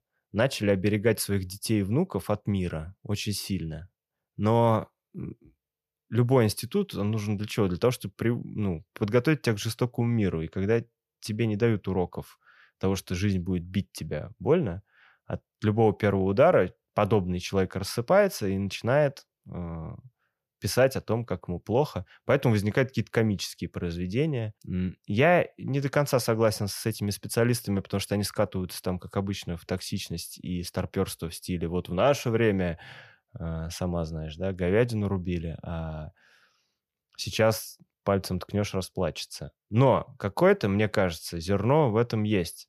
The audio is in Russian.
начали оберегать своих детей и внуков от мира очень сильно. Но любой институт он нужен для чего? Для того, чтобы при, ну, подготовить тебя к жестокому миру. И когда тебе не дают уроков того, что жизнь будет бить тебя больно, от любого первого удара подобный человек рассыпается и начинает э, писать о том, как ему плохо, поэтому возникают какие-то комические произведения. Mm. Я не до конца согласен с этими специалистами, потому что они скатываются там, как обычно, в токсичность и старперство в стиле. Вот в наше время э, сама знаешь, да, говядину рубили, а сейчас пальцем ткнешь, расплачется. Но какое-то, мне кажется, зерно в этом